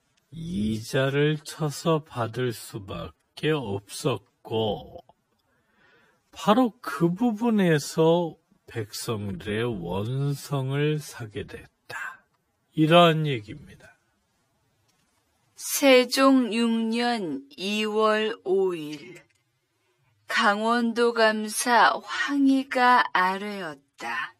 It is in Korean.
이자를 쳐서 받을 수밖에 없었고, 바로 그 부분에서 백성들의 원성을 사게 됐다. 이런 얘기입니다. 세종 6년 2월 5일 강원도 감사 황희가 아래였다.